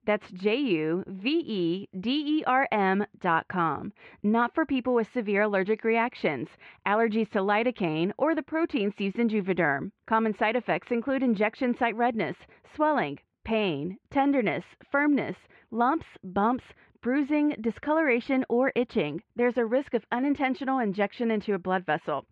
That's J U V E D E R M.com. Not for people with severe allergic reactions, allergies to lidocaine, or the proteins used in juvederm. Common side effects include injection site redness, swelling. Pain, tenderness, firmness, lumps, bumps, bruising, discoloration, or itching. There's a risk of unintentional injection into a blood vessel,